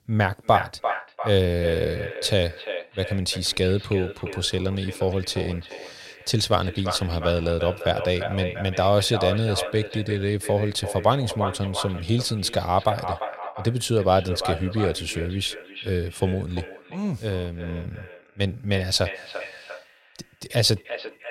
mærkbart øh, tage hvad kan man sige, skade på, på, på cellerne i forhold til en tilsvarende bil, som har været lavet op hver dag. Men, men der er også et andet aspekt i det, det er i forhold til forbrændingsmotoren, som hele tiden skal arbejde. Og det betyder bare, at den skal hyppigere til service, øh, formodentlig. Mm. Øhm, men, men altså. D, d, altså